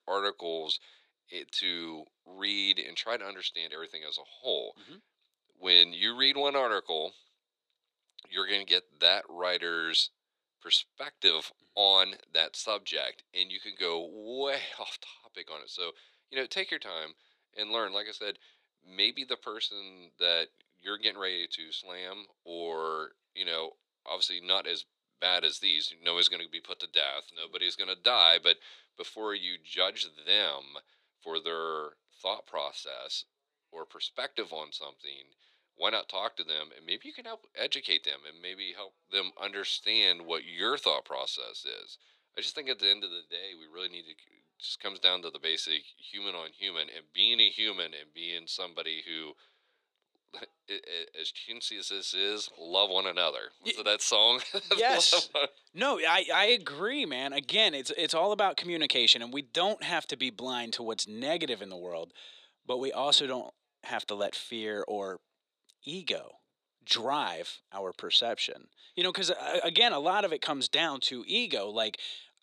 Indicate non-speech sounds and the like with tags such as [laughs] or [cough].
articles it, to read and try to understand everything as a whole mm-hmm. when you read one article you're going to get that writer's perspective mm-hmm. on that subject and you can go way off topic on it so you know take your time and learn like i said maybe the person that you're getting ready to slam or you know obviously not as bad as these nobody's going to be put to death nobody's going to die but before you judge them for their thought process or perspective on something why not talk to them and maybe you can help educate them and maybe help them understand what your thought process is I just think at the end of the day, we really need to. It just comes down to the basic human on human and being a human and being somebody who, as chintzy as this is, love one another. Was y- that song? Yes. [laughs] on- no, I I agree, man. Again, it's it's all about communication, and we don't have to be blind to what's negative in the world, but we also don't have to let fear or ego drive our perception. You know, because again, a lot of it comes down to ego, like.